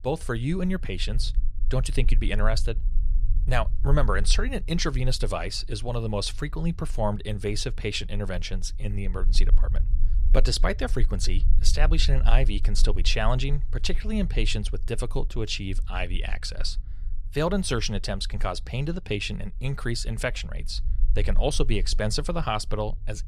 both for you and your patients, don't you think you'd be interested? Now, remember, inserting an intravenous device is one of the most frequently performed invasive patient interventions in the emergency department. But despite their frequency, establishing an IV can still be challenging, particularly in patients with difficult to achieve IV access. Failed insertion attempts can cause pain to the patient and increase infection rates. They can also be expensive for the hospital, as